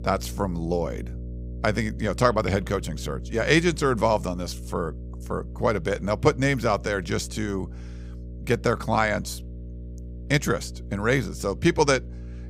That's from Lloyd. I think you know. Talk about the head coaching search. Yeah, agents are involved on this for for quite a bit, and they'll put names out there just to get their clients' interest and raises. So people that.